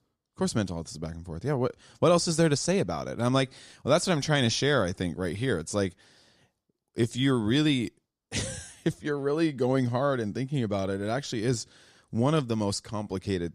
Of course, mental health is back and forth. Yeah, what what else is there to say about it? And I'm like, well, that's what I'm trying to share, I think, right here. It's like if you're really if you're really going hard and thinking about it, it actually is one of the most complicated